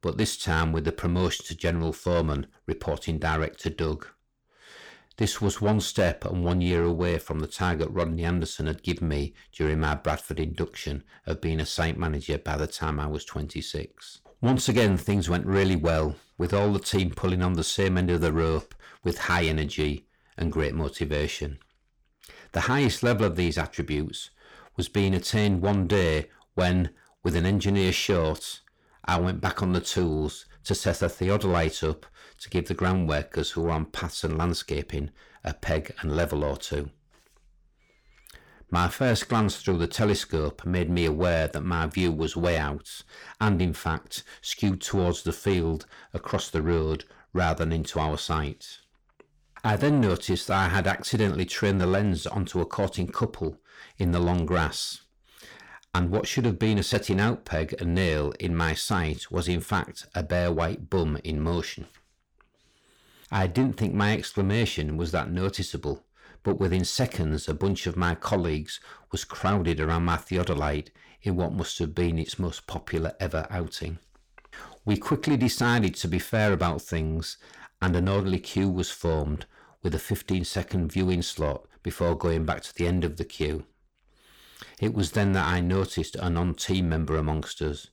but this time with the promotion to general foreman reporting director doug. this was one step and one year away from the target rodney anderson had given me during my bradford induction of being a site manager by the time i was twenty six once again things went really well with all the team pulling on the same end of the rope with high energy and great motivation the highest level of these attributes was being attained one day when. With an engineer's short, I went back on the tools to set a the theodolite up to give the ground workers who were on paths and landscaping a peg and level or two. My first glance through the telescope made me aware that my view was way out and in fact skewed towards the field across the road rather than into our sight. I then noticed that I had accidentally trained the lens onto a courting couple in the long grass. And what should have been a setting out peg and nail in my sight was, in fact, a bare white bum in motion. I didn't think my exclamation was that noticeable, but within seconds, a bunch of my colleagues was crowded around my theodolite in what must have been its most popular ever outing. We quickly decided to be fair about things, and an orderly queue was formed with a 15 second viewing slot before going back to the end of the queue. It was then that I noticed a non team member amongst us,